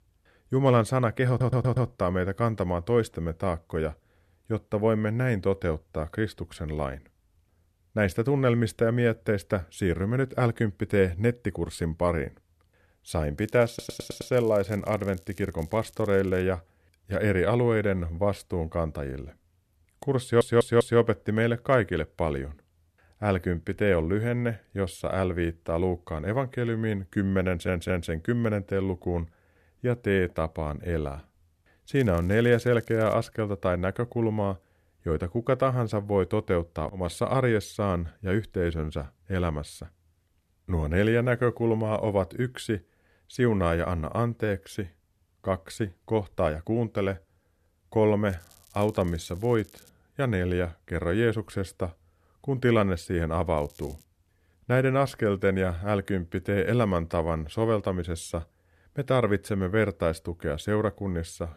Jumalan sana kehottaa meitä kantamaan toistemme taakkoja, jotta voimme näin toteuttaa Kristuksen lain. Näistä tunnelmista ja mietteistä siirrymme nyt l nettikurssin pariin. Sain pitää sellaisen adventtikirkon pastoreille ja ja eri alueiden vastuun kantajille. Kurssi opetti meille kaikille paljon. L10T on lyhenne, jossa L viittaa Luukkaan evankeliumiin kymmenen sen 10. lukuun ja T tapaan elää. Siinä on neljä selkeää askelta tai näkökulmaa, joita kuka tahansa voi toteuttaa omassa arjessaan ja yhteisönsä elämässä. Nuo neljä näkökulmaa ovat yksi, siunaa ja anna anteeksi. Kaksi, kohtaa ja kuuntele kolme, auta missä voit, ja neljä, kerro Jeesuksesta, kun tilanne siihen avautuu. Näiden askelten ja älkympiteen elämäntavan soveltamisessa me tarvitsemme vertaistukea seurakunnissa